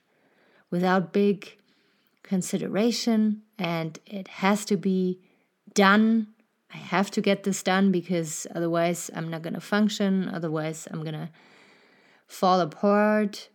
without big consideration, and it has to be done, I have to get this done because otherwise I'm not going to function, otherwise, I'm going to fall apart.